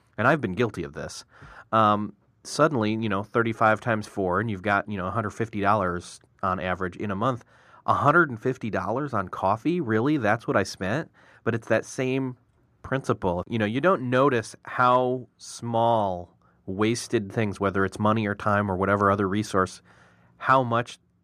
and I've been guilty of this, um, suddenly, you know, 35 times four and you've got you know, $150 on average in a month, $150 on coffee, really, that's what I spent, but it's that same principle, you know, you don't notice how small wasted things, whether it's money or time or whatever other resource, how much